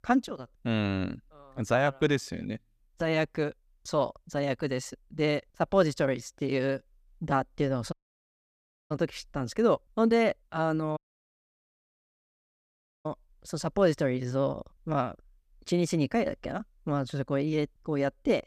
艦長だった。うん。罪悪ですよね。罪悪、そう、罪悪です。で、サポジトリーズっていう、だっていうのをその時知ったんですけど。ほんで、あの、そのサポジトリーズを、まあ、一に二回だっけな。まあ、ちょっとこう,家こうやって